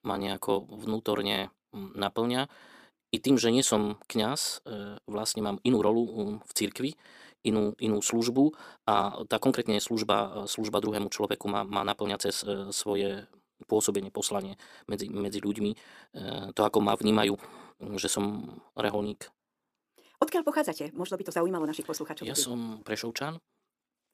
ma nejako vnútorne naplňa. I tým, že nie som kniaz, vlastne mám inú rolu v církvi, inú, inú službu a tá konkrétne služba, služba druhému človeku má, má naplňať cez svoje pôsobenie, poslanie medzi, medzi ľuďmi to, ako ma vnímajú, že som reholník. Odkiaľ pochádzate? Možno by to zaujímalo našich poslucháčov. Ja by. som prešovčan.